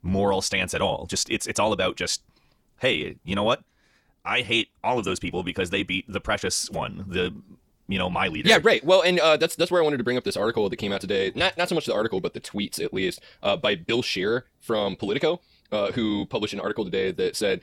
moral stance at all. Just it's it's all about just, hey, you know what? I hate. All of those people because they beat the precious one, the you know my leader. Yeah, right. Well, and uh, that's that's where I wanted to bring up this article that came out today. Not not so much the article, but the tweets at least uh, by Bill Shearer from Politico, uh, who published an article today that said,